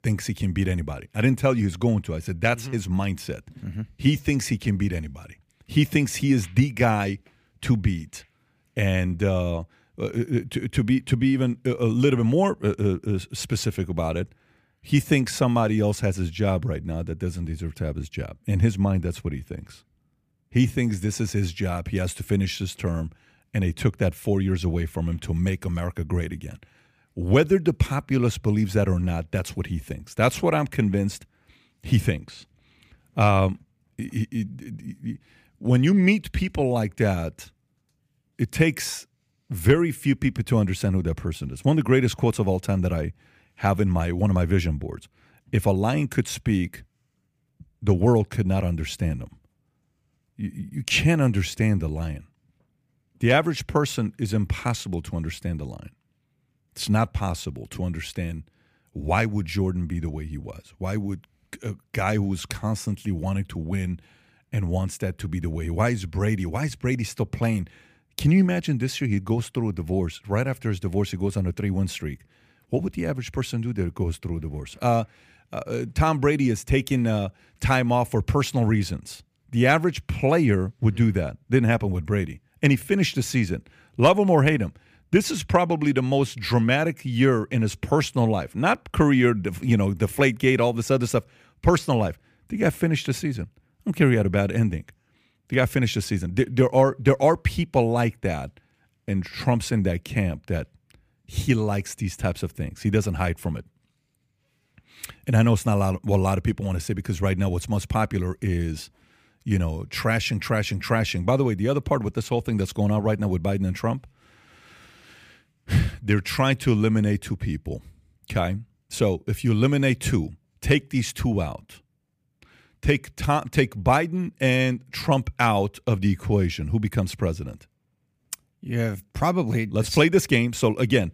thinks he can beat anybody. I didn't tell you he's going to. I said that's mm-hmm. his mindset. Mm-hmm. He thinks he can beat anybody. He thinks he is the guy to beat. And uh, uh, to, to be to be even a little bit more uh, uh, specific about it, he thinks somebody else has his job right now that doesn't deserve to have his job. In his mind, that's what he thinks. He thinks this is his job. He has to finish this term, and they took that four years away from him to make America great again. Whether the populace believes that or not, that's what he thinks. That's what I'm convinced he thinks. Um, he, he, he, when you meet people like that, it takes very few people to understand who that person is. One of the greatest quotes of all time that I have in my, one of my vision boards If a lion could speak, the world could not understand him. You, you can't understand a lion. The average person is impossible to understand a lion. It's not possible to understand why would Jordan be the way he was. Why would a guy who is constantly wanting to win and wants that to be the way? Why is Brady? Why is Brady still playing? Can you imagine this year he goes through a divorce? Right after his divorce, he goes on a three-one streak. What would the average person do that goes through a divorce? Uh, uh, Tom Brady has taken uh, time off for personal reasons. The average player would do that. Didn't happen with Brady, and he finished the season. Love him or hate him. This is probably the most dramatic year in his personal life, not career. You know, the the Gate, all this other stuff. Personal life. The guy finished the season. I don't care if he had a bad ending. The guy finished the season. There are there are people like that, and Trump's in that camp that he likes these types of things. He doesn't hide from it. And I know it's not a lot what a lot of people want to say because right now what's most popular is, you know, trashing, trashing, trashing. By the way, the other part with this whole thing that's going on right now with Biden and Trump. They're trying to eliminate two people. Okay, so if you eliminate two, take these two out. Take Tom, take Biden and Trump out of the equation. Who becomes president? You have probably let's de- play this game. So again,